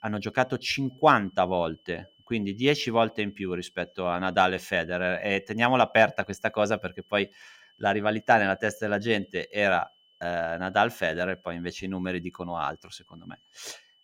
hanno giocato 50 volte quindi 10 volte in più rispetto a Nadal e Federer e teniamola aperta questa cosa perché poi la rivalità nella testa della gente era eh, Nadal-Federer. E poi invece i numeri dicono altro. Secondo me,